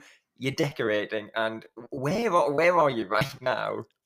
You're decorating, and where where are you right now?